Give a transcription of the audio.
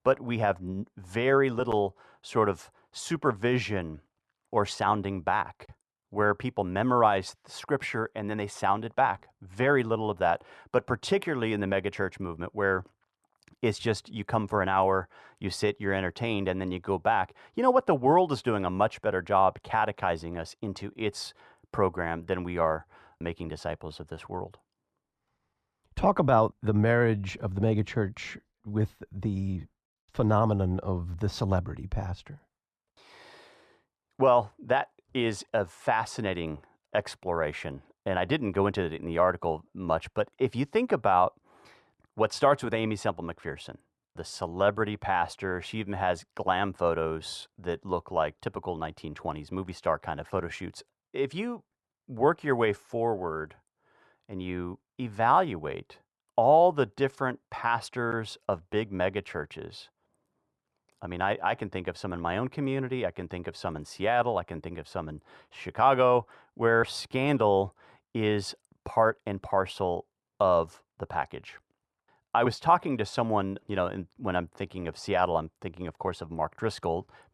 but we have very little sort of supervision or sounding back where people memorize the scripture and then they sound it back. Very little of that. But particularly in the megachurch movement where it's just you come for an hour you sit you're entertained and then you go back you know what the world is doing a much better job catechizing us into its program than we are making disciples of this world talk about the marriage of the megachurch with the phenomenon of the celebrity pastor well that is a fascinating exploration and i didn't go into it in the article much but if you think about what starts with Amy Semple McPherson, the celebrity pastor? She even has glam photos that look like typical 1920s movie star kind of photo shoots. If you work your way forward and you evaluate all the different pastors of big mega churches, I mean, I, I can think of some in my own community, I can think of some in Seattle, I can think of some in Chicago, where scandal is part and parcel of the package. I was talking to someone, you know, and when I'm thinking of Seattle, I'm thinking, of course, of Mark Driscoll,